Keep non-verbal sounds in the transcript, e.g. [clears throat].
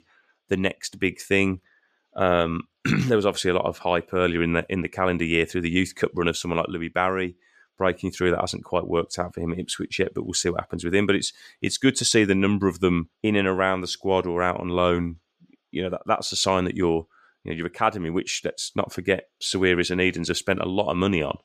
the next big thing. Um, [clears throat] there was obviously a lot of hype earlier in the in the calendar year through the youth cup run of someone like Louis Barry breaking through. That hasn't quite worked out for him at Ipswich yet, but we'll see what happens with him. But it's it's good to see the number of them in and around the squad or out on loan. You know that that's a sign that you're. You know your academy, which let's not forget, Sawiris and Edens have spent a lot of money on